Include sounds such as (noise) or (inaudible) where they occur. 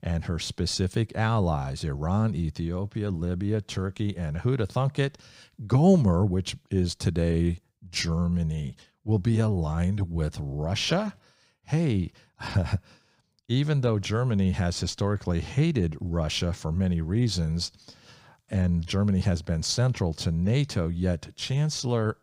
and her specific allies: Iran, Ethiopia, Libya, Turkey, and who to thunk it, Gomer, which is today Germany. Will be aligned with Russia? Hey, (laughs) even though Germany has historically hated Russia for many reasons, and Germany has been central to NATO, yet Chancellor